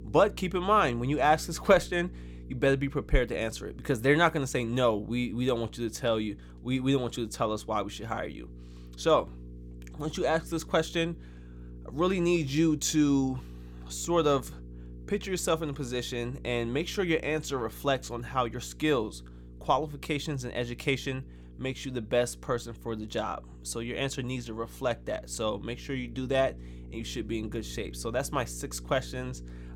But keep in mind when you ask this question, you better be prepared to answer it because they're not going to say, "No, we we don't want you to tell you. We, we don't want you to tell us why we should hire you." So, once you ask this question, I really need you to sort of picture yourself in a position and make sure your answer reflects on how your skills, qualifications and education makes you the best person for the job. So your answer needs to reflect that. so make sure you do that and you should be in good shape. So that's my six questions.